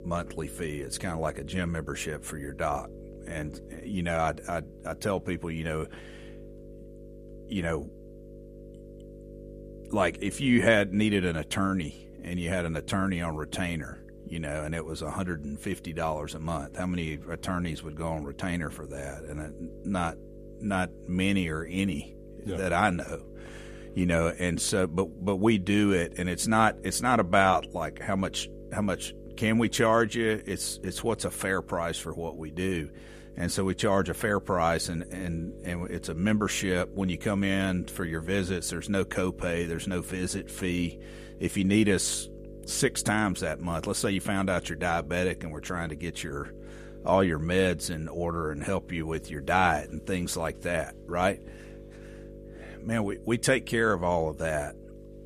monthly fee. It's kind of like a gym membership for your doc, and you know, I I, I tell people, you know, you know, like if you had needed an attorney and you had an attorney on retainer. You know, and it was hundred and fifty dollars a month. How many attorneys would go on retainer for that and uh, not not many or any yeah. that I know you know and so but but we do it, and it's not it's not about like how much how much can we charge you it's it's what's a fair price for what we do, and so we charge a fair price and and and it's a membership when you come in for your visits, there's no copay there's no visit fee if you need us six times that month. Let's say you found out you're diabetic and we're trying to get your all your meds in order and help you with your diet and things like that, right? Man, we we take care of all of that